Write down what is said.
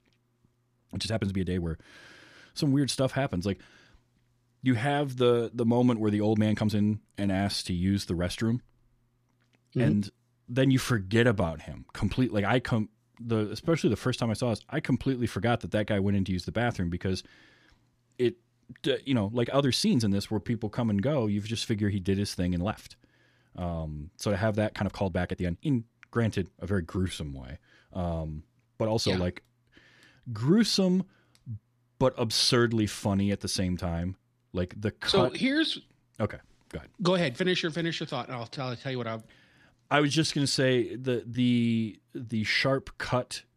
it just happens to be a day where some weird stuff happens like you have the the moment where the old man comes in and asks to use the restroom mm-hmm. and then you forget about him completely. Like I come the, especially the first time I saw us, I completely forgot that that guy went in to use the bathroom because it, you know, like other scenes in this where people come and go, you just figure he did his thing and left. Um, so to have that kind of called back at the end in granted a very gruesome way, um, but also yeah. like gruesome, but absurdly funny at the same time, like the, com- so here's, okay, go ahead, go ahead, finish your, finish your thought. And I'll tell you, tell you what I've, I was just going to say the the the sharp cut